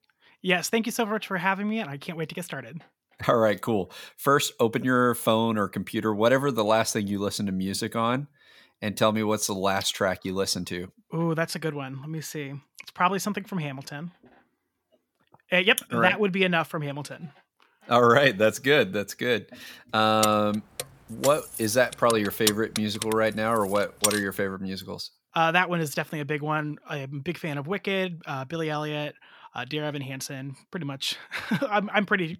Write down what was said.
yes thank you so much for having me and i can't wait to get started all right, cool. First, open your phone or computer, whatever the last thing you listen to music on, and tell me what's the last track you listened to. Ooh, that's a good one. Let me see. It's probably something from Hamilton. Uh, yep, right. that would be enough from Hamilton. All right, that's good. That's good. Um, what is that? Probably your favorite musical right now, or what? What are your favorite musicals? Uh, that one is definitely a big one. I'm a big fan of Wicked. Uh, Billy Elliot. Uh, Dear Evan Hansen, pretty much. I'm I'm pretty